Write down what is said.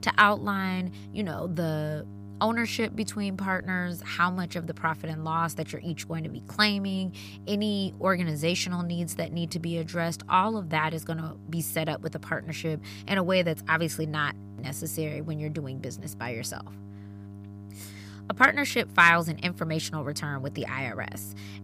to outline, you know, the ownership between partners, how much of the profit and loss that you're each going to be claiming, any organizational needs that need to be addressed. All of that is going to be set up with a partnership in a way that's obviously not necessary when you're doing business by yourself. A partnership files an informational return with the IRS,